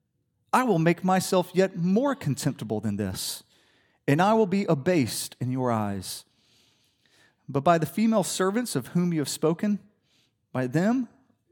I will make myself yet more contemptible than this, and I will be abased in your eyes. But by the female servants of whom you have spoken, by them